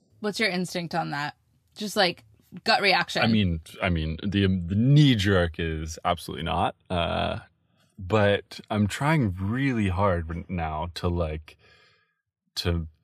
what's your instinct on that? Just like gut reaction. I mean, I mean, the, the knee jerk is absolutely not. Uh, but I'm trying really hard now to like to